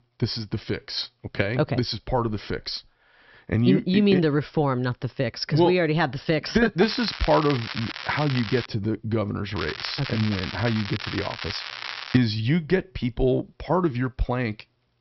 This is the fix. Okay. okay. This is part of the fix. And you you, you it, mean it, the reform, not the fix, because well, we already had the fix. Th- this is part of how you get to the governor's race okay. and win. How you get to the office is you get people part of your plank.